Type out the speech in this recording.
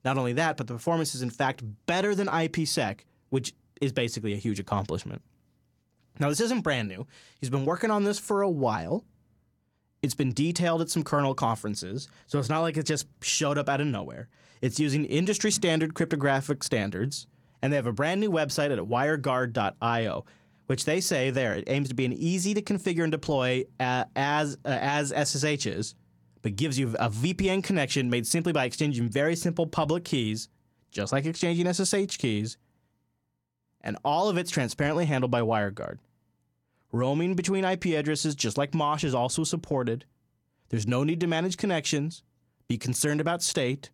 Not only that, but the performance is in fact better than IPSec, which is basically a huge accomplishment. Now, this isn't brand new. He's been working on this for a while. It's been detailed at some kernel conferences, so it's not like it just showed up out of nowhere. It's using industry-standard cryptographic standards, and they have a brand-new website at wireguard.io, which they say, there, it aims to be an easy-to-configure-and-deploy uh, as, uh, as SSH is, but gives you a VPN connection made simply by exchanging very simple public keys, just like exchanging SSH keys, and all of it's transparently handled by WireGuard. Roaming between IP addresses, just like Mosh, is also supported. There's no need to manage connections, be concerned about state,